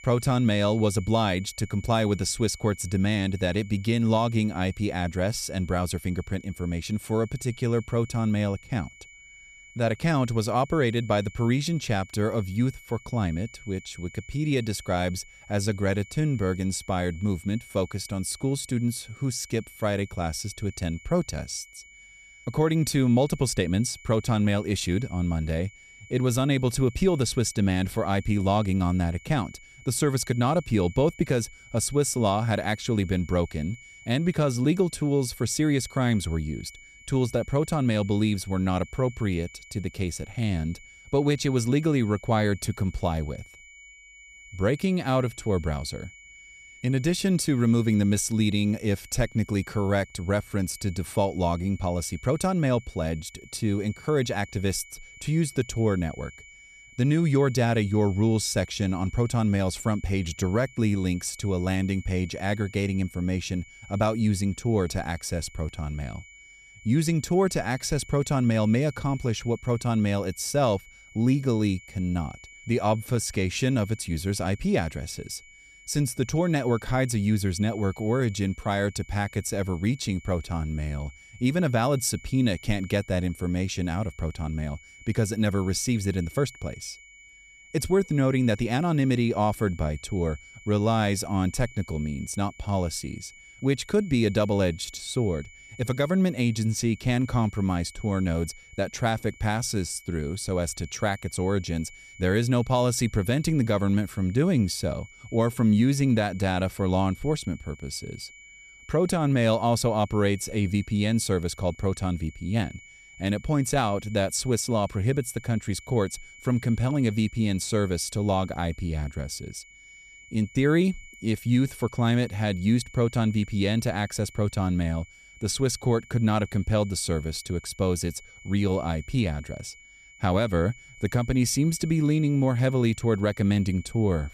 proton mail was obliged to comply with the swiss court's demand that it begin logging ip address and browser fingerprint information for a particular proton mail account that account was operated by the parisian chapter of youth for climate which wikipedia describes as a greta thunberg inspired movement focused on school students who skip friday classes to attend protests according to multiple statements proton mail issued on monday it was unable to appeal the Swiss demand for IP logging on that account. The service could not appeal both because a Swiss law had actually been broken and because legal tools for serious crimes were used, tools that ProtonMail believes were not appropriate to the case at hand, but which it was legally required to comply with. Breaking out of Tor Browser. In addition to removing the misleading, if technically correct, reference to default logging policy, ProtonMail pledged to encourage activists to use the Tor network. The new Your Data, Your Rules section on ProtonMail's front page directly links to a landing page aggregating information about using Tor to access ProtonMail. Using Tor to access ProtonMail may accomplish what ProtonMail itself legally cannot the obfuscation of its users' IP addresses. Since the Tor network hides a user's network origin prior to packets ever reaching ProtonMail, even a valid subpoena can't get that information out of ProtonMail because it never receives it in the first place. It's worth noting that the anonymity offered by Tor relies on technical means, not policies. Which could be a double edged sword. If a government agency can compromise Tor nodes that traffic passes through so as to track its origins, there is no policy preventing the government from doing so or from using that data for law enforcement purposes. ProtonMail also operates a VPN service called ProtonVPN, and it points out that Swiss law prohibits the country's courts from compelling a VPN service to log IP addresses. In theory, if Youth for Climate had used ProtonVPN to access ProtonMail, the Swiss court could not have compelled the service to expose its real IP address. However, the company seems to be leaning more heavily toward recommending Tor